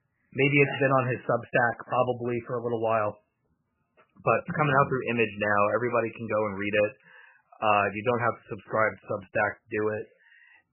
Maybe it's yes. been on his Substack probably for a little while, but it's coming out through Image now. Everybody can go and read it. Uh, you don't have to subscribe to Substack, do it